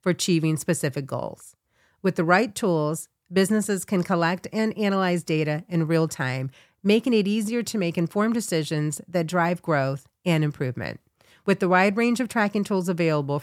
for achieving specific goals. With the right tools, businesses can collect and analyze data in real time, making it easier to make informed decisions that drive growth and improvement. With the wide range of tracking tools available,